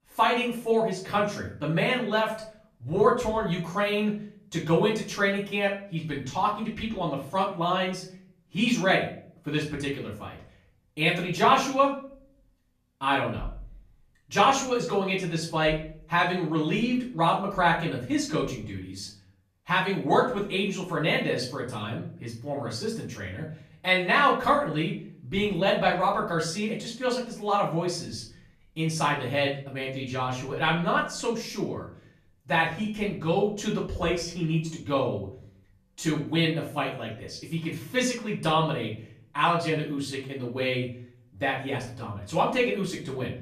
Fighting for his country. The man left war torn Ukraine to go into training camp. He's been talking to people on the front lines. He's ready for this particular fight. Anthony Joshua, I don't know. Joshua is going into this fight having relieved Rob McCracken of his coaching duties, having worked with Angel Fernandez for a time, his former assistant trainer, and now currently being led by Robert Garcia. It just feels like there's a lot of voices. Inside the head of Anthony Joshua, and I'm not so sure that he can go to the place he needs to go to win a fight like this. If he can physically dominate Alexander Usyk in the way that he has to dominate, so I'm taking Usyk to win.